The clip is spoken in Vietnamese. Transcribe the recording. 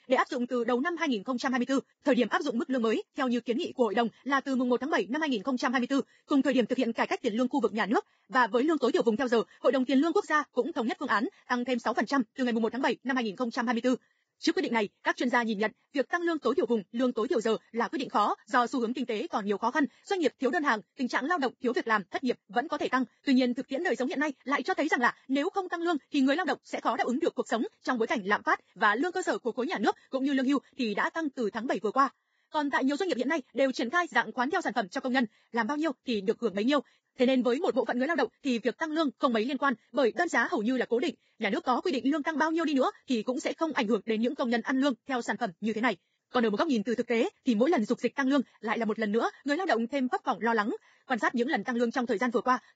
để áp dụng từ đầu năm 2024. Thời điểm áp dụng mức lương mới, theo như kiến nghị của hội đồng, là từ mùng 1 tháng 7 năm 2024, cùng thời điểm thực hiện cải cách tiền lương khu vực nhà nước. Và với lương tối thiểu vùng theo giờ, hội đồng tiền lương quốc gia cũng thống nhất phương án tăng thêm 6% từ ngày mùng 1 tháng 7 năm 2024. Trước quyết định này, các chuyên gia nhìn nhận việc tăng lương tối thiểu vùng, lương tối thiểu giờ là quyết định khó do xu hướng kinh tế còn nhiều khó khăn, doanh nghiệp thiếu đơn hàng, tình trạng lao động thiếu việc làm, thất nghiệp vẫn có thể tăng. Tuy nhiên, thực tiễn đời sống hiện nay lại cho thấy rằng là nếu không tăng lương thì người lao động sẽ khó đáp ứng được cuộc sống trong bối cảnh lạm phát và lương cơ sở của khối nhà nước cũng như lương hưu thì đã tăng từ tháng 7 vừa qua. Còn tại nhiều doanh nghiệp hiện nay đều triển khai dạng khoán theo sản phẩm cho công nhân, làm bao nhiêu thì được hưởng bấy nhiêu. Thế nên với một bộ phận người lao động thì việc tăng lương không mấy liên quan bởi đơn giá hầu như là cố định. Nhà nước có quy định lương tăng bao nhiêu đi nữa thì cũng sẽ không ảnh hưởng đến những công nhân ăn lương theo sản phẩm như thế này. Còn ở một góc nhìn từ thực tế thì mỗi lần dục dịch tăng lương lại là một lần nữa người lao động thêm phấp phỏng lo lắng. Quan sát những lần tăng lương trong thời gian vừa qua